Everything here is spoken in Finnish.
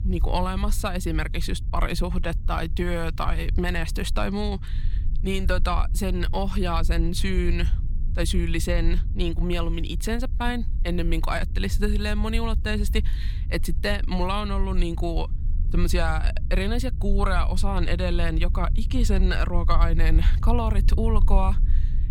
niin kuin olemassa, esimerkiksi just parisuhde tai työ tai menestys tai muu, niin tota sen ohjaa sen syyn tai syyllisen niin kuin mieluummin itsensä päin ennen kuin ajattelisi sitä moniulotteisesti. Että sitten mulla on ollut tämmöisiä niin erinäisiä kuureja osaan edelleen joka ikisen ruoka-aineen kalorit ulkoa.